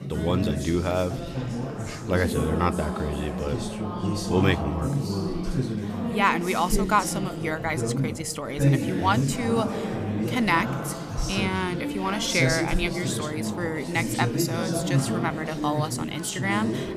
the ones I do have like I said they're not that crazy but we'll make them work yeah, and we also got some of your guys' crazy stories, and if you want to connect and if you want to share any of your stories for next episodes, just remember to follow us on Instagram